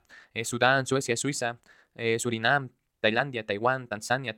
eh, Sudán, Suecia, Suiza, eh, Surinam, Tailandia, Taiwán, Tanzania,